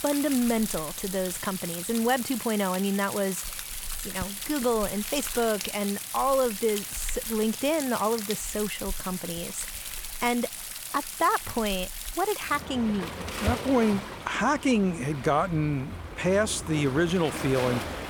fundamental to those companies and web 2.0 i mean that was you know google and facebook and all of this linkedin all of the social companies and at that point what did hacking mean? At that point, hacking had gotten past the original feeling